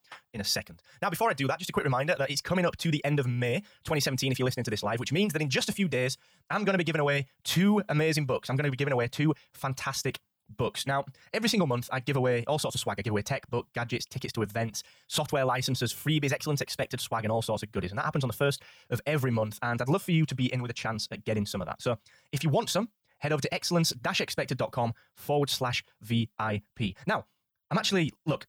in a second now before i do that just a quick reminder that it's coming up to the end of may 2017 if you're listening to this live which means that in just a few days i'm going to be giving away two amazing books i'm going to be giving away two fantastic Books. Now, every single month, I give away all sorts of swag. I give away tech, book, gadgets, tickets to events, software licenses, freebies, excellence, expected swag, and all sorts of goodies. And that happens on the first of every month. And I'd love for you to be in with a chance at getting some of that. So if you want some, head over to excellence-expected.com forward slash VIP. Now, I'm actually, look,